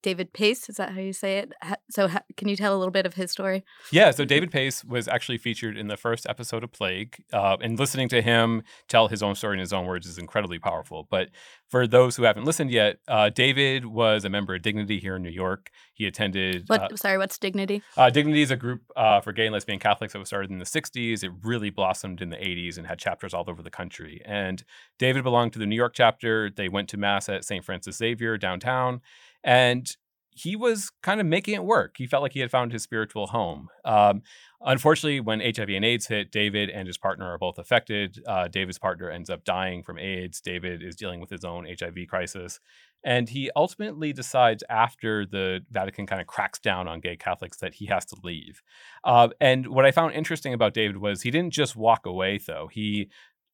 David Pace, is that how you say it? So ha- can you tell a little bit of his story? Yeah. So David Pace was actually featured in the first episode of Plague. Uh, and listening to him tell his own story in his own words is incredibly powerful. But for those who haven't listened yet, uh, David was a member of Dignity here in New York. He attended... What, uh, sorry, what's Dignity? Uh, Dignity is a group uh, for gay and lesbian Catholics that was started in the 60s. It really blossomed in the 80s and had chapters all over the country. And David belonged to the New York chapter. They went to mass at St. Francis Xavier downtown. And... He was kind of making it work. He felt like he had found his spiritual home. Um, unfortunately, when HIV and AIDS hit, David and his partner are both affected. Uh, David's partner ends up dying from AIDS. David is dealing with his own HIV crisis. And he ultimately decides, after the Vatican kind of cracks down on gay Catholics, that he has to leave. Uh, and what I found interesting about David was he didn't just walk away, though. He,